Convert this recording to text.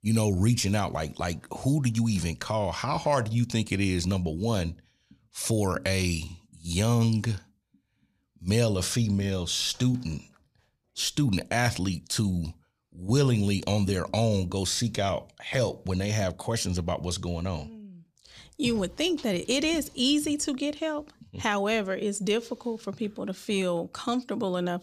you know reaching out like like who do you even call how hard do you think it is number 1 for a young male or female student student athlete to willingly on their own go seek out help when they have questions about what's going on you would think that it is easy to get help however it's difficult for people to feel comfortable